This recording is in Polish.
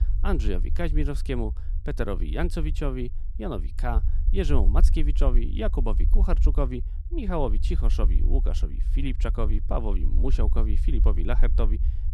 Andrzejowi Kaźmirowskiemu, Peterowi Jańcowiciowi, Janowi K., Jerzymu Mackiewiczowi, Jakubowi Kucharczukowi, Michałowi Cichoszowi, Łukaszowi Filipczakowi, Pawłowi Musiałkowi, Filipowi Lachertowi,